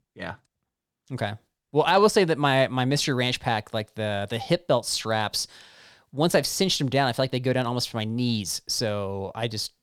yeah. Okay. Well, I will say that my mystery ranch pack, like the the hip belt straps, once I've cinched them down, I feel like they go down almost to my knees. So I just,